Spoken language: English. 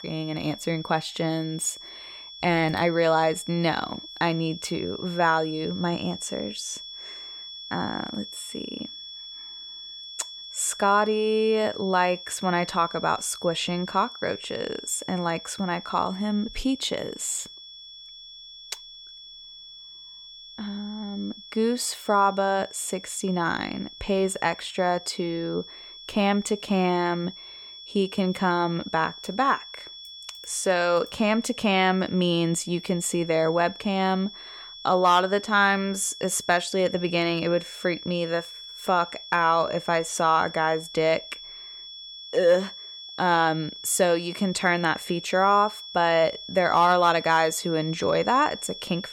and answering questions and i realized no i need to value my answers uh let's see scotty likes when i talk about squishing cockroaches and likes when i call him peaches um, goose fraba 69 pays extra to cam to cam he can come back to back so cam to cam means you can see their webcam a lot of the times especially at the beginning it would freak me the fuck out if i saw a guy's dick Ugh. um so you can turn that feature off but there are a lot of guys who enjoy that it's a kink